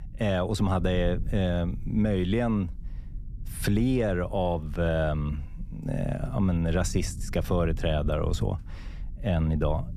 och som hade möjligen fler av eh, eh, ja men, rasistiska företrädare och så, än idag.